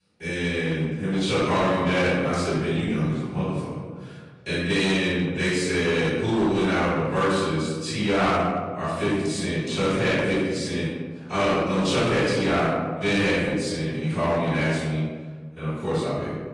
and him and chuck argued that and i said ben you young as a motherfucker and then they said who would win out of a versus ti or 50 cent mm-hmm. chuck had 50 cent i uh, no chuck had ti ben had 50 cent and he called me and asked me and of course i picked